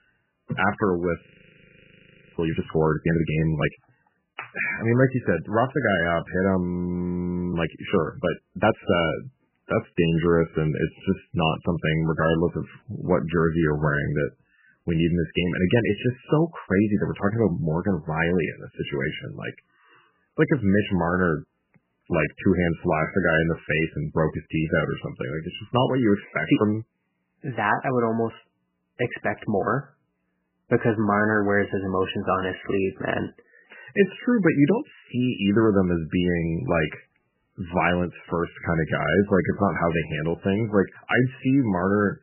after a whistle. You've just scored, it's the end of the game. Like I mean, like you said, rough the guy up, hit him, like sure, but that's uh that's dangerous and it's just not something, regardless of what jersey you're wearing, that we need in this game. And again, it's just so crazy that we're talking about Morgan Riley in this situation, like it's like if mitch marner like two hands slashed a guy in the face and broke his teeth out or something like it's just not what you expect see, from that i would almost expect more because marner wears his emotions on his sleeve man it's true but you don't see either of them as being like violence first kind of guys like it's not how they handle things like i'd see marner